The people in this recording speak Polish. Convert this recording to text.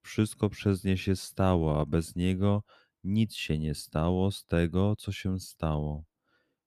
Wszystko przez nie się stało, a bez niego nic się nie stało z tego, co się stało.